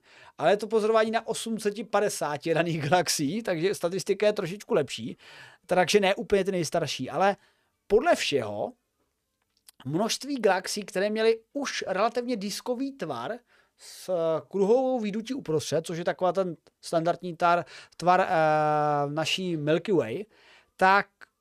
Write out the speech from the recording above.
ale to pozorování na 850 raných galaxií, takže statistika je trošičku lepší, takže ne úplně ty nejstarší, ale podle všeho množství galaxií, které měly už relativně diskový tvar, s kruhovou výdutí uprostřed, což je taková ten standardní tar, tvar e, naší Milky Way, tak